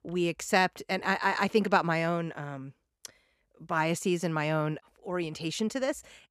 we accept and I, I think about my own um, biases and my own orientation to this